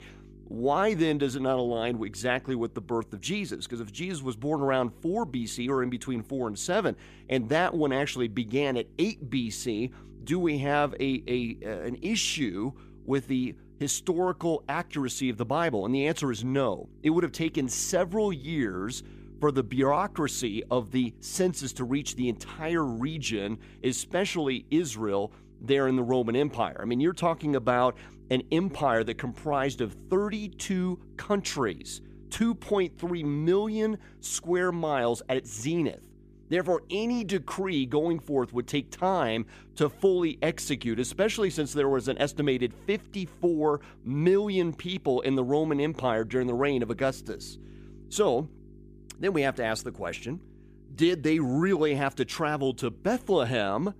why then does it not align exactly with the birth of jesus because if jesus was born around 4 bc or in between 4 and 7 and that one actually began at 8 bc do we have a, a an issue with the historical accuracy of the bible and the answer is no it would have taken several years for the bureaucracy of the census to reach the entire region especially israel there in the Roman Empire. I mean, you're talking about an empire that comprised of 32 countries, 2.3 million square miles at its zenith. Therefore, any decree going forth would take time to fully execute, especially since there was an estimated 54 million people in the Roman Empire during the reign of Augustus. So, then we have to ask the question: Did they really have to travel to Bethlehem?